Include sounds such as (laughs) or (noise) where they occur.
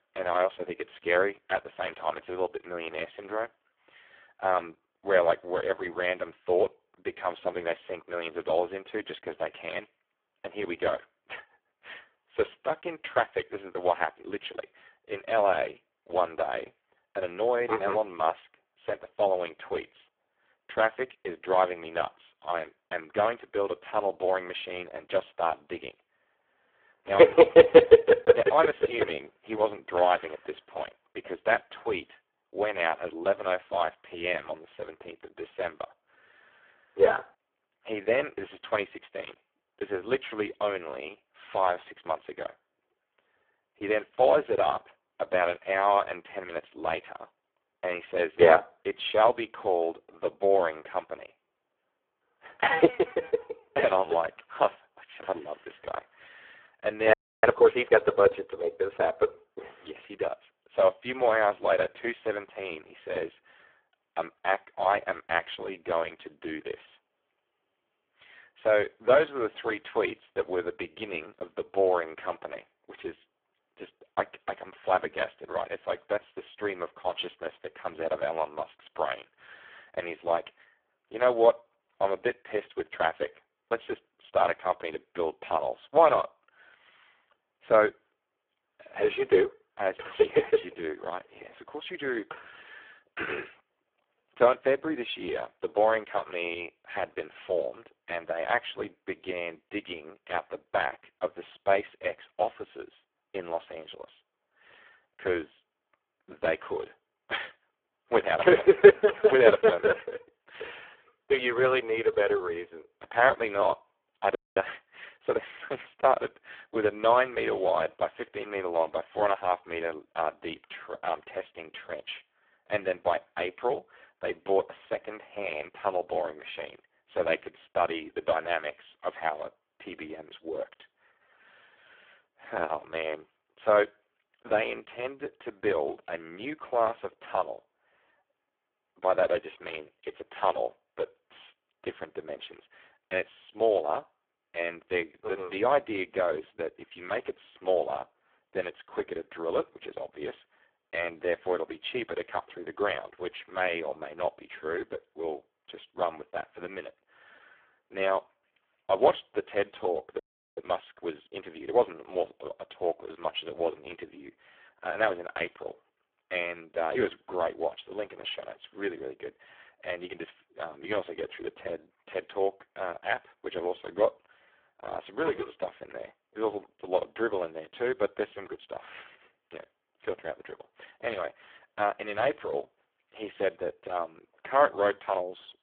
and i also think it's scary at the same time it's a little bit millionaire syndrome um, where like where every random thought becomes something they sink millions of dollars into just because they can and here we go (laughs) so stuck in traffic this is the what happened literally in la one day an annoyed mm-hmm. elon musk sent the following tweets traffic is driving me nuts i am, am going to build a tunnel boring machine and just start digging now I'm, (laughs) now I'm assuming he wasn't driving at this point because that tweet went out at 11.05 p.m on the 17th of december yeah he then this is 2016 this is literally only five or six months ago he then follows it up about an hour and ten minutes later and he says yeah it shall be called the boring company (laughs) and i'm like oh, i love this guy and then and of course he's got the budget to make this happen yes he does so a few more hours later 2.17 he says I'm ac- i am actually going to do this so those were the three tweets that were the beginning of the boring company which is just I, I i'm flabbergasted right it's like that's the stream of consciousness that comes out of elon musk's brain and he's like you know what i'm a bit pissed with traffic let's just start a company to build tunnels why not so as you do as, as you do right yes of course you do (clears throat) so in february this year the boring company had been formed and they actually began digging out the back of the spacex offices in Los Angeles, because they could (laughs) without a (laughs) without a permit. Do you really need a better reason? Apparently not. I don't. So they started with a nine meter wide by fifteen meter long by four and a half meter uh, deep tr- um, testing trench, and then by April they bought a second hand tunnel boring machine so they could study the dynamics of how TBMs worked. Oh man! So they intend to build a new class of tunnel. By that, I just mean it's a tunnel, but different dimensions, and it's smaller. And they, mm-hmm. the the idea goes that if you make it smaller, then it's quicker to drill it, which is obvious, and therefore it'll be cheaper to cut through the ground, which may or may not be true, but we'll just run with that for the minute. Now. I watched the TED talk that Musk was interviewed. It wasn't more a talk as much as it was an interview, uh, and that was in April. And uh, it was a great watch. There's a link in the show notes. Really, really good. And you can just um, you can also get through the TED TED talk uh, app, which I've also got. Uh, some really good stuff in there. There's also it's a lot of dribble in there too, but there's some good stuff. (laughs) you know, filter out the dribble. Anyway, uh, and in April, he said that um, current road tunnels